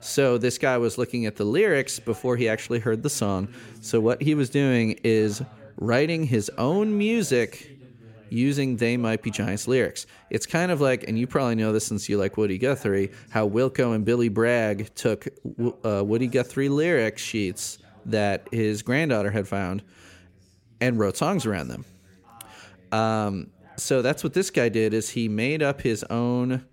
So, this guy was looking at the lyrics before he actually heard the song. So, what he was doing is writing his own music using They Might Be Giants lyrics. It's kind of like, and you probably know this since you like Woody Guthrie, how Wilco and Billy Bragg took uh, Woody Guthrie lyric sheets that his granddaughter had found and wrote songs around them. Um, so, that's what this guy did, is he made up his own